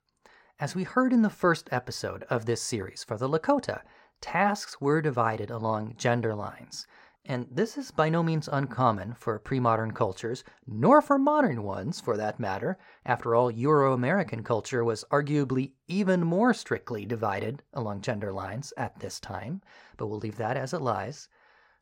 As we heard in the first episode of this series for the Lakota, tasks were divided along gender lines. And this is by no means uncommon for pre modern cultures, nor for modern ones for that matter. After all, Euro American culture was arguably even more strictly divided along gender lines at this time, but we'll leave that as it lies.